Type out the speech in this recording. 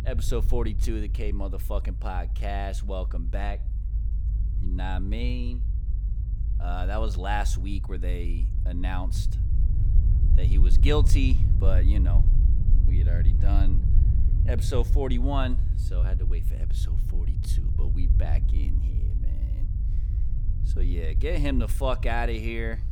episode 42 of the K motherfucking podcast welcome back you know what I mean? Uh, that was last week where they announced that he was guilty. But, you know, we had already done episode 41. So I had to wait for episode 42. But we back in here, man. So, yeah, get him the fuck out of here.